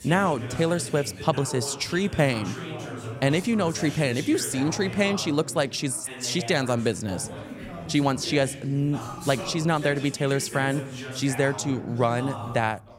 now Taylor Swift's publicist, Tree Payne, and if you know Tree Payne, if you've seen Tree Payne, she looks like she's she stands on business. She wants, she has, like, she's not there to be Taylor's friend. She's there to run that